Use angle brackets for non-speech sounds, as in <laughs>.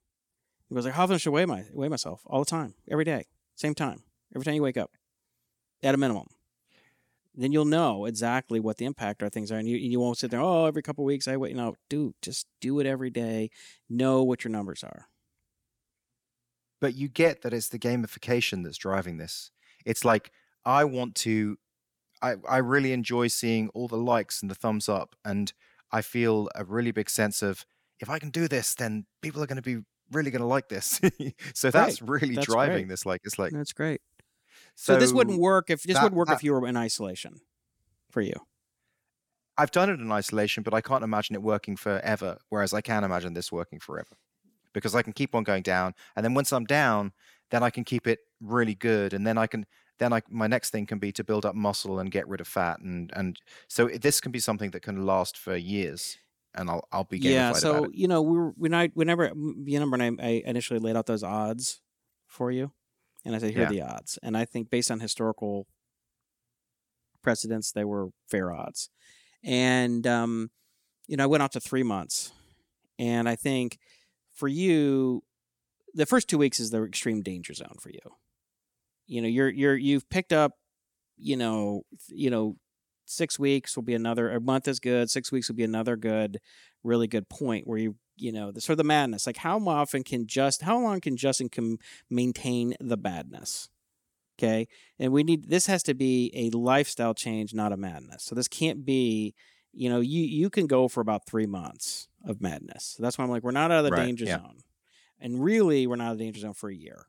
He was like, "How often should I weigh my weigh myself all the time, every day, same time, every time you wake up, at a minimum." Then you'll know exactly what the impact of things are, and you, you won't sit there. Oh, every couple of weeks I wait. No, dude, just do it every day. Know what your numbers are. But you get that it's the gamification that's driving this. It's like I want to, I I really enjoy seeing all the likes and the thumbs up, and I feel a really big sense of if i can do this then people are going to be really going to like this <laughs> so that's <laughs> right. really that's driving great. this like it's like that's great so, so this wouldn't work if this would work that, if you were in isolation for you i've done it in isolation but i can't imagine it working forever whereas i can imagine this working forever because i can keep on going down and then once i'm down then i can keep it really good and then i can then i my next thing can be to build up muscle and get rid of fat and and so this can be something that can last for years and I'll I'll be getting yeah. So about it. you know we we I whenever you know when I, I initially laid out those odds for you, and I said yeah. here are the odds, and I think based on historical precedents they were fair odds, and um, you know I went out to three months, and I think for you, the first two weeks is the extreme danger zone for you. You know you're you're you've picked up, you know you know six weeks will be another a month is good. Six weeks will be another good, really good point where you, you know, the sort of the madness. Like how often can just how long can Justin can maintain the madness? Okay. And we need this has to be a lifestyle change, not a madness. So this can't be, you know, you you can go for about three months of madness. So that's why I'm like, we're not out of the right. danger yeah. zone. And really we're not in the danger zone for a year.